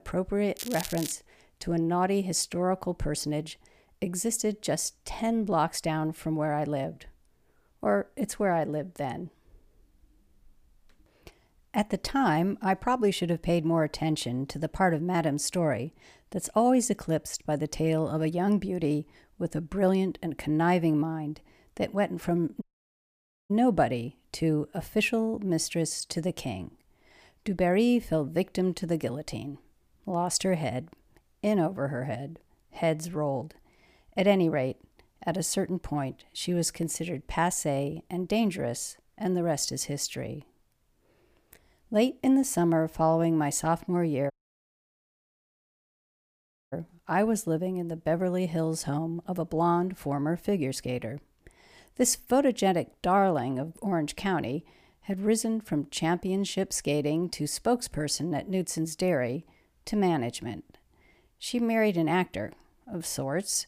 reference to a naughty historical personage, existed just 10 blocks down from where I lived. Or it's where I lived then. At the time, I probably should have paid more attention to the part of Madame's story that's always eclipsed by the tale of a young beauty with a brilliant and conniving mind that went from nobody to official mistress to the king. Duberry fell victim to the guillotine, lost her head, in over her head, heads rolled. At any rate, at a certain point she was considered passe and dangerous, and the rest is history. Late in the summer following my sophomore year, I was living in the Beverly Hills home of a blonde former figure skater. This photogenic darling of Orange County had risen from championship skating to spokesperson at Knudsen's Dairy, to management. She married an actor of sorts